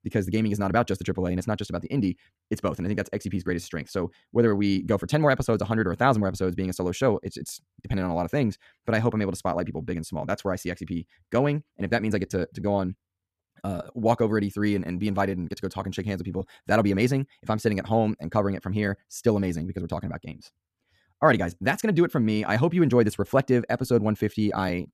because the gaming is not about just the aaa and it's not just about the indie it's both and i think that's xcp's greatest strength so whether we go for 10 more episodes 100 or 1000 more episodes being a solo show it's it's dependent on a lot of things but i hope i'm able to spotlight people big and small that's where i see xep going and if that means i get to, to go on uh, walk over at e3 and, and be invited and get to go talk and shake hands with people that'll be amazing if i'm sitting at home and covering it from here still amazing because we're talking about games alrighty guys that's going to do it from me i hope you enjoyed this reflective episode 150 i